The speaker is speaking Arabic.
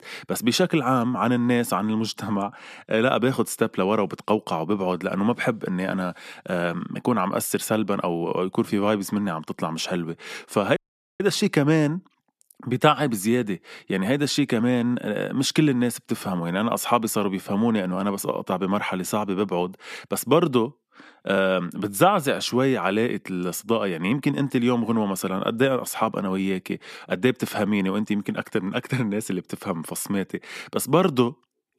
بس بشكل عام عن الناس عن المجتمع لا باخذ ستيب لورا وبتقوقع وببعد لانه ما بحب اني انا اكون عم اثر سلبا او يكون في فايبس مني عم تطلع مش حلوه، فهيدا الشيء كمان بتعب زياده، يعني هيدا الشيء كمان مش كل الناس بتفهمه، يعني انا اصحابي صاروا بيفهموني انه انا بس اقطع بمرحله صعبه ببعد، بس برضو بتزعزع شوي علاقة الصداقة يعني يمكن انت اليوم غنوة مثلا قد ايه اصحاب انا وياكي، قد بتفهميني وانت يمكن اكثر من اكثر الناس اللي بتفهم فصماتي، بس برضو